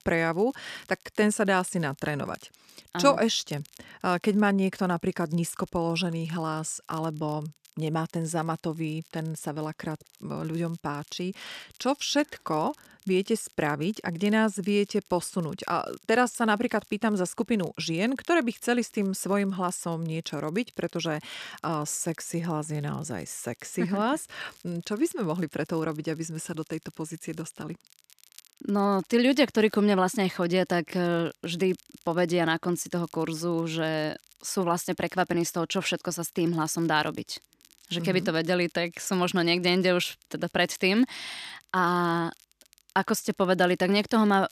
prejavu, tak ten sa dá asi natrénovať. Uh-huh. Čo ešte? Keď má niekto napríklad nízko položený hlas, alebo nemá ten zamatový, ten sa veľakrát ľuďom páči. Čo všetko viete spraviť a kde nás viete posunúť? A teraz sa napríklad pýtam za skupinu žien, ktoré by chceli s tým svojim hlasom niečo robiť, pretože sexy hlas je naozaj sexy hlas. Čo by sme mohli preto urobiť, aby sme sa do tejto pozície dostali? No tí ľudia, ktorí ku mne vlastne chodia, tak vždy povedia na konci toho kurzu, že sú vlastne prekvapení z toho, čo všetko sa s tým hlasom dá robiť že keby uh-huh. to vedeli, tak som možno niekde inde už, teda predtým. A ako ste povedali, tak niekto ho má,